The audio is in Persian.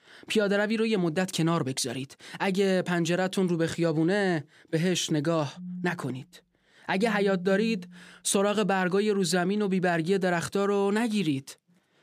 پیاده روی رو یه مدت کنار بگذارید. اگه پنجرهتون رو به خیابونه بهش نگاه نکنید. اگه حیات دارید سراغ برگای روز زمین و بیبرگی درختار رو نگیرید